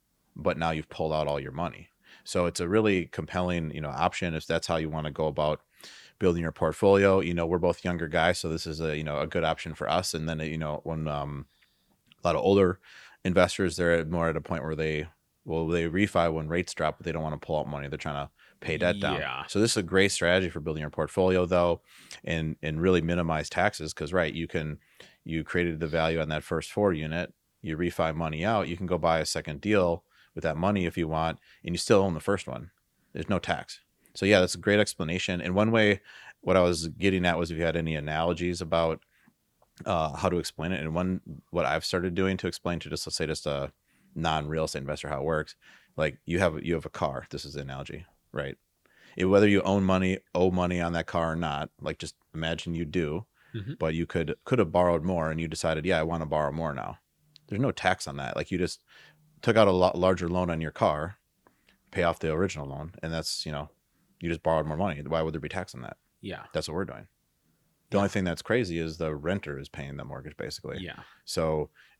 but now you've pulled out all your money. So it's a really compelling, you know, option if that's how you want to go about. Building your portfolio. You know, we're both younger guys, so this is a you know a good option for us. And then, you know, when um, a lot of older investors, they're more at a point where they well, they refi when rates drop, but they don't want to pull out money, they're trying to pay debt yeah. down. So this is a great strategy for building your portfolio though, and and really minimize taxes. Cause right, you can you created the value on that first four unit, you refi money out, you can go buy a second deal with that money if you want, and you still own the first one. There's no tax. So yeah, that's a great explanation. And one way, what I was getting at was, if you had any analogies about uh how to explain it. And one, what I've started doing to explain to just let's say just a non-real estate investor how it works, like you have you have a car. This is the analogy, right? It, whether you own money, owe money on that car or not, like just imagine you do, mm-hmm. but you could could have borrowed more, and you decided, yeah, I want to borrow more now. There's no tax on that. Like you just took out a lot larger loan on your car, pay off the original loan, and that's you know. You just borrowed more money. Why would there be tax on that? Yeah. That's what we're doing. The yeah. only thing that's crazy is the renter is paying the mortgage basically. Yeah. So